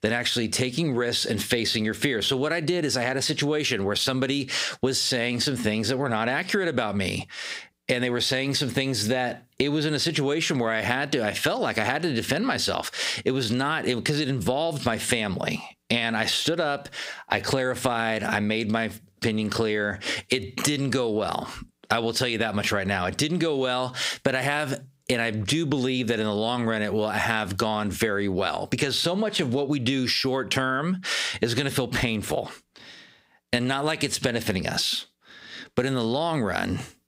than actually taking risks and facing your fears. So, what I did is I had a situation where somebody was saying some things that were not accurate about me. And they were saying some things that it was in a situation where I had to, I felt like I had to defend myself. It was not because it, it involved my family. And I stood up. I clarified, I made my opinion clear. It didn't go well. I will tell you that much right now. It didn't go well, but I have, and I do believe that in the long run, it will have gone very well because so much of what we do short term is going to feel painful and not like it's benefiting us. But in the long run,